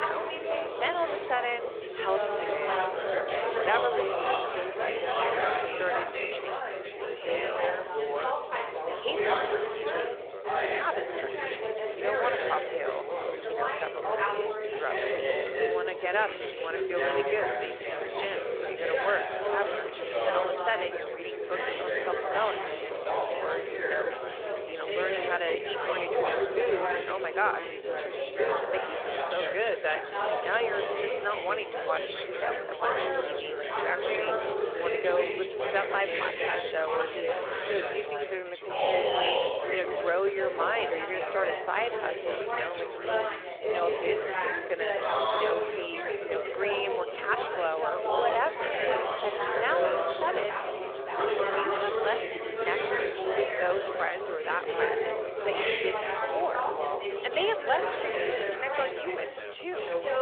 But then all of a sudden, health came in for whatever reason, and you started to change, and your behavior started to change, your habits started to change. You don't want a cocktail. You know, several times throughout the week, because you want to get up and you want to feel really good so you can hit the gym before you go to work, whatever. And then all of a sudden, you're reading books on self development and, or you know, you know, learning how to eat more nutritious foods. And oh my gosh, these nutritious foods are making you feel so good that now you're just not wanting to watch you know a bunch of tv like you actually you want to go listen to that live podcast show or just you know do things that are going to continuously you know grow your mind or you're going to start a side hustle you know like a little you know a business that's going to you know be you know bringing in more cash flow or whatever and now all of a sudden you have less to connect with those friends or that friend that you did before and they have less to connect on you with too